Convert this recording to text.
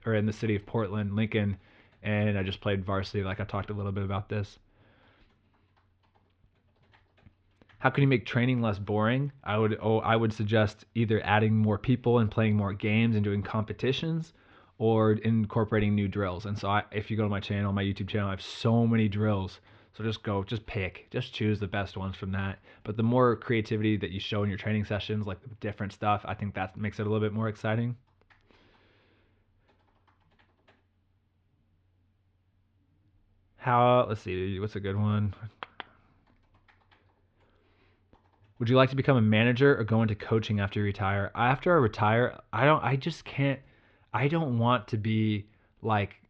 or in the city of Portland, Lincoln. And I just played varsity. Like I talked a little bit about this. How can you make training less boring? I would oh, I would suggest either adding more people and playing more games and doing competitions or incorporating new drills. And so I, if you go to my channel, my YouTube channel, I have so many drills. So just go, just pick, just choose the best ones from that. But the more creativity that you show in your training sessions, like different stuff, I think that makes it a little bit more exciting. How, let's see. What's a good one? Would you like to become a manager or go into coaching after you retire? After I retire, I don't I just can't I don't want to be like